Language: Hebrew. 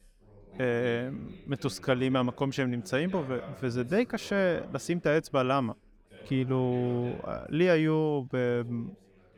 מתוסכלים מהמקום שהם נמצאים בו, וזה די קשה לשים את האצבע, למה? כאילו, לי היו ב,